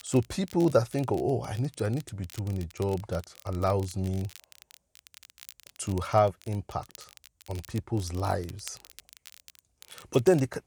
so people that think oh, oh i need to i need to be doing a job that allows me to have impact on people's lives but then they,